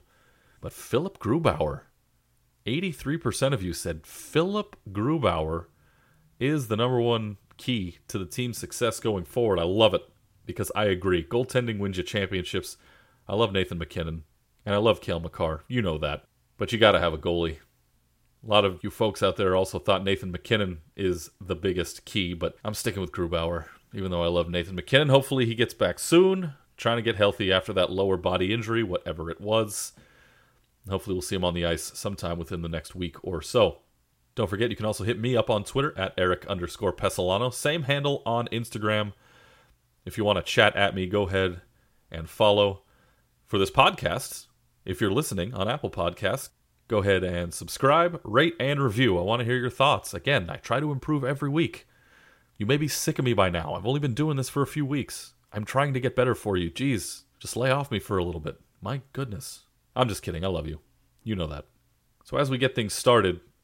But Philip Grubauer, 83% of you said Philip Grubauer is the number one key to the team's success going forward. I love it. Because I agree, goaltending wins you championships. I love Nathan McKinnon. And I love Kale McCarr. You know that. But you gotta have a goalie. A lot of you folks out there also thought Nathan McKinnon is the biggest key, but I'm sticking with Grubauer, even though I love Nathan McKinnon. Hopefully he gets back soon, I'm trying to get healthy after that lower body injury, whatever it was. And hopefully we'll see him on the ice sometime within the next week or so. Don't forget you can also hit me up on Twitter at Eric underscore Same handle on Instagram. If you want to chat at me, go ahead and follow for this podcast. If you're listening on Apple Podcasts, go ahead and subscribe, rate and review. I want to hear your thoughts. Again, I try to improve every week. You may be sick of me by now. I've only been doing this for a few weeks. I'm trying to get better for you. Jeez, just lay off me for a little bit. My goodness. I'm just kidding. I love you. You know that. So as we get things started